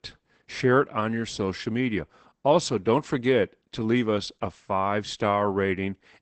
Share it on your social media. Also, don't forget to leave us a five star rating